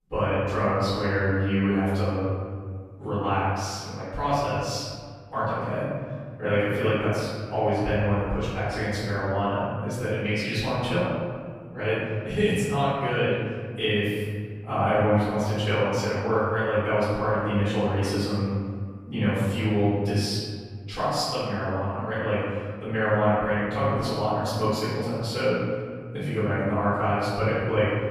but drugs where you would have to relax and like process aren't okay right like i feel like that's always been one of the pushbacks against marijuana is that it makes you just want to chill right it's not good if uh, everyone just wants to chill instead of work right like that was part of the initial racism you know fueled distrust of marijuana right like the marijuana branding we talked about this a lot in our smoke signals episode if you go back in the archives but it like